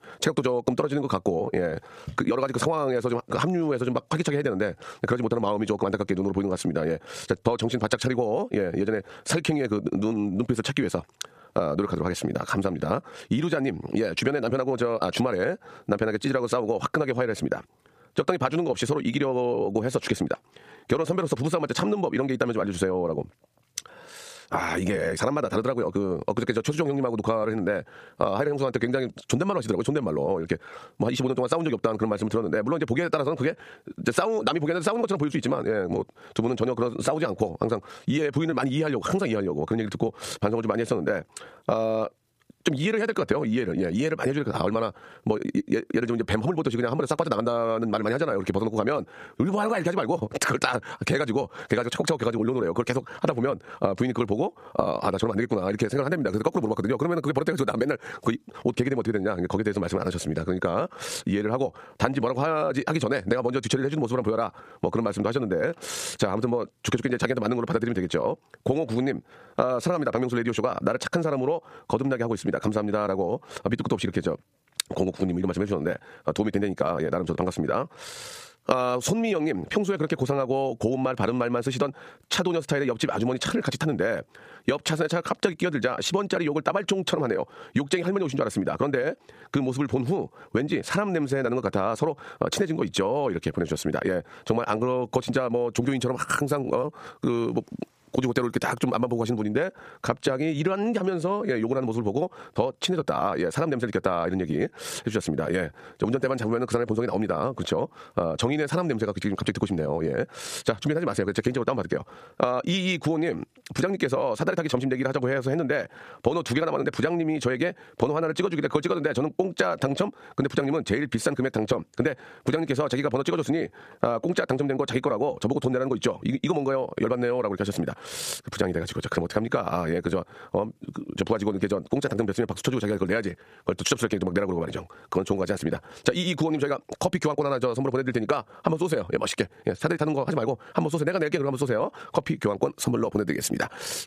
조금 떨어지는 것 같고 예. 여러 가지 그 상황에서 좀 합류해서 좀막 활기차게 해야 되는데 그러지 못하는 마음이 조금 안타깝게 눈으로 보이는 것 같습니다. 더 정신 바짝 차리고 예, 예전에 살쾡이의 그눈 눈빛을 찾기 위해서 노력하도록 하겠습니다. 감사합니다. 이루자님, 예, 주변에 남편하고 저 아, 주말에 남편에게 찌질하고 싸우고 화끈하게 화해를 했습니다. 적당히 봐주는 것 없이 서로 이기려고 해서 죽겠습니다 결혼 선배로서 부부 싸움할 때 참는 법 이런 게 있다면 좀 알려주세요라고. 아 이게 사람마다 다르더라고요. 그 어그저께 저 최수종 형님하고 녹화를 했는데 아, 하이라 형수한테 굉장히 존댓말로 하시더라고요. 존댓말로 이렇게 뭐한 25년 동안 싸운 적이 없다는 그런 말씀을 들었는데 물론 이제 보기에 따라서는 그게 이제 싸우 남이 보기에는 싸우는 것처럼 보일 수 있지만 예뭐두 분은 전혀 그런 싸우지 않고 항상. 이해 부인을 많이 이해하려고 항상 이해하려고 그런 얘기를 듣고 반성을 좀 많이 했었는데 어, 좀 이해를 해야 될것 같아요 이해를 예, 이해를 많이 해줘야 그다 아, 얼마나 뭐예를들를 이제 뱀 허물 보듯이 그냥 한 번에 싹 빠져 나간다는 말을 많이 하잖아요 그렇게 벗어놓고 가면 울보하는 거야 이렇게 하지 말고 그걸 딱개 가지고 개 가지고 차곡차곡 개 가지고 올려놓래요 그걸 계속 하다 보면 아, 부인이 그걸 보고. 아, 나 저러면 안 되겠구나 이렇게 생각을 한답니다. 그래서 거꾸로 물어봤거든요. 그러면은 그게 버릇돼가지고 나 맨날 그옷 개개되면 어떻게 되느냐. 거기에 대해서 말씀을 안 하셨습니다. 그러니까 이해를 하고 단지 뭐라고 하지 하기 전에 내가 먼저 뒤처리를 해주는 모습을 한번 보여라. 뭐 그런 말씀도 하셨는데 자 아무튼 뭐 좋게 좋게 이제 자기한테 맞는 걸로 받아들이면 되겠죠. 공호구구님 아, 사랑합니다. 박명수 레디오 쇼가 나를 착한 사람으로. 거듭나게 하고 있습니다. 감사합니다라고 밑도 끝도 없이 이렇게 저 공국국군님 이런 말씀해 주셨는데 도움이 된대니까 예, 나름 저도 반갑습니다. 아, 손미영님 평소에 그렇게 고상하고 고운 말, 바른 말만 쓰시던 차도녀 스타일의 옆집 아주머니 차를 같이 탔는데 옆차선에 차가 갑자기 끼어들자 10원짜리 욕을 따발총처럼 하네요. 욕쟁이 할머니 오신 줄 알았습니다. 그런데. 그 모습을 본후 왠지 사람 냄새나는 것 같아 서로 어, 친해진 거 있죠 이렇게 보내주셨습니다 예 정말 안 그렇고 진짜 뭐~ 종교인처럼 항상 어~ 그~ 뭐~ 고지 고대로 이렇게 딱좀 앞만 보고 가시는 분인데 갑자기 이런 게 하면서 예 욕을 하는 모습을 보고 더 친해졌다 예 사람 냄새를 느꼈다 이런 얘기 해주셨습니다 예. 운전 대만잡으면그 사람의 본성이 나옵니다. 그렇죠? 아, 정인의 사람 냄새가 지금 갑자기 듣고 싶네요. 예, 자 준비하지 는 마세요. 그래서 제가 개인적으로 다운 받을게요. 아, 2295님 부장님께서 사다리 타기 점심 대기를 하자고 해서 했는데 번호 두 개가 남았는데 부장님이 저에게 번호 하나를 찍어주길래 그걸 찍었는데 저는 공짜 당첨, 근데 부장님은 제일 비싼 금액 당첨. 근데 부장님께서 자기가 번호 찍어줬으니. 아, 공짜 당첨된 거 자기 거라고 저 보고 돈 내라는 거 있죠. 이 이거 뭔가요? 열받네요라고 이렇게 하셨습니다. 부장이 돼가지고 자 그럼 어떻게 합니까? 아, 예 그저 어저 그 부하 직원 들렇전 공짜 당첨 됐으면 박수 쳐주고 자기가 그걸 내야지. 그걸 또 추잡스럽게 좀막 내라 고 그러고 말이죠. 그건 좋은 거 같지 않습니다. 자이이 구호님 저희가 커피 교환권 하나 저 선물로 보내드릴 테니까 한번 쏘세요. 예, 멋있게 사대리 예, 타는 거 하지 말고. 한번 쏘세요. 내가 낼게. 그리고 한번 쏘세요. 커피 교환권 선물로 보내드리겠습니다.